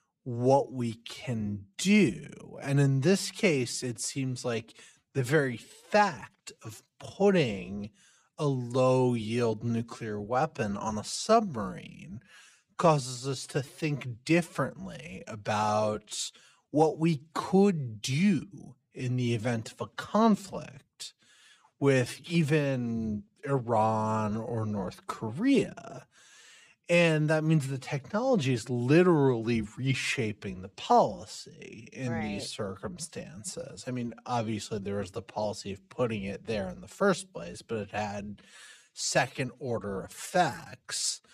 what we can do. And in this case, it seems like the very fact of putting a low yield nuclear weapon on a submarine causes us to think differently about what we could do in the event of a conflict with even Iran or North Korea and that means the technology is literally reshaping the policy in right. these circumstances. I mean, obviously there was the policy of putting it there in the first place, but it had second order effects.